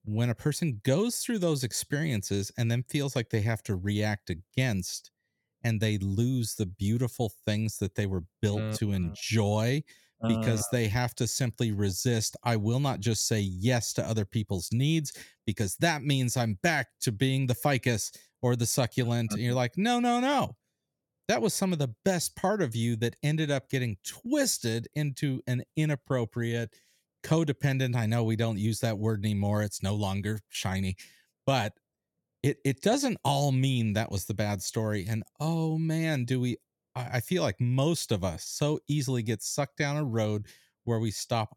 When a person goes through those experiences and then feels like they have to react against and they lose the beautiful things that they were built uh, to enjoy because uh, they have to simply resist, I will not just say yes to other people's needs because that means I'm back to being the ficus or the succulent. And you're like, no, no, no that was some of the best part of you that ended up getting twisted into an inappropriate codependent i know we don't use that word anymore it's no longer shiny but it, it doesn't all mean that was the bad story and oh man do we i feel like most of us so easily get sucked down a road where we stop